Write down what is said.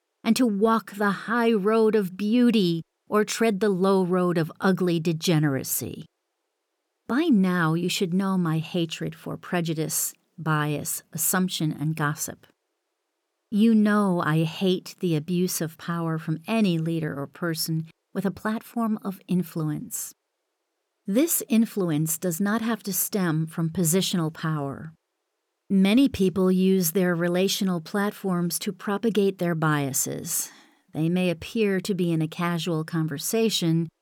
and to walk the high road of beauty or tread the low road of ugly degeneracy. By now you should know my hatred for prejudice, bias, assumption, and gossip. You know I hate the abuse of power from any leader or person with a platform of influence. This influence does not have to stem from positional power. Many people use their relational platforms to propagate their biases. They may appear to be in a casual conversation,